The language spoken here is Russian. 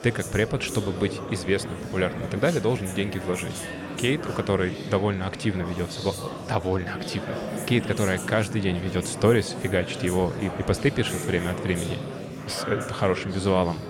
Ты как препод, чтобы быть известным, популярным и так далее, должен деньги вложить. Кейт, у которой довольно активно ведется, довольно активно. Кейт, которая каждый день ведет сторис, фигачит его и, и посты пишет время от времени с э, хорошим визуалом,